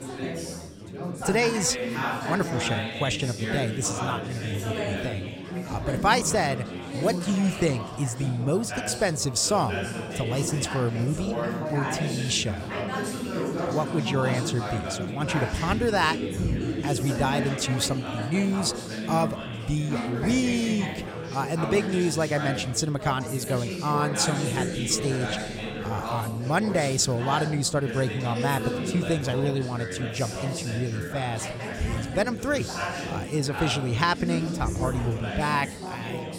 Today's wonderful show, question of the day, this is not going to be a weekly thing. Uh, but if I said, What do you think is the most expensive song to license for a movie or a TV show? What would your answer be? So, I want you to ponder that as we dive into some of the news of the week. Uh, and the big news, like I mentioned, CinemaCon is going on. Sony had the stage uh, on Monday, so a lot of news started breaking on that. But the two things I really wanted to jump into really fast is Venom 3 uh, is officially happening. Tom Hardy will be back. I